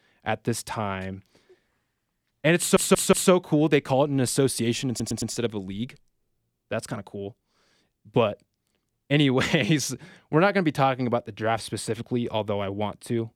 at this time and it's so cool; they call it an association instead of a league. That's kind of cool. But, anyways, we're not going to be talking about the draft specifically, although I want to.